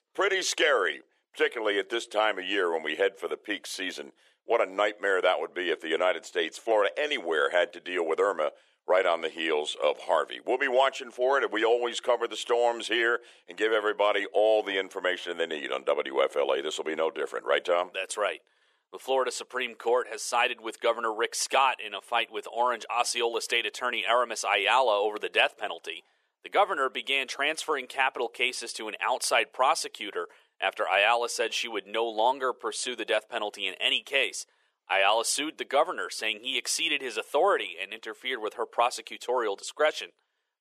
pretty scary, particularly at this time of year when we head for the peak season. What a nightmare that would be if the United States, Florida, anywhere had to deal with Irma right on the heels of Harvey. We'll be watching for it. We always cover the storms here and give everybody all the information they need on WFLA. This will be no different, right, Tom? That's right. The Florida Supreme Court has sided with Governor Rick Scott in a fight with Orange Osceola State Attorney Aramis Ayala over the death penalty. The governor began transferring capital cases to an outside prosecutor. After Ayala said she would no longer pursue the death penalty in any case, Ayala sued the governor, saying he exceeded his authority and interfered with her prosecutorial discretion.